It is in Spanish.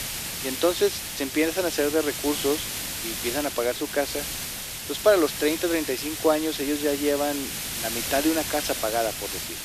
Y entonces se empiezan a hacer de recursos. Y empiezan a pagar su casa. Entonces para los 30, 35 años ellos ya llevan la mitad de una casa pagada, por decir.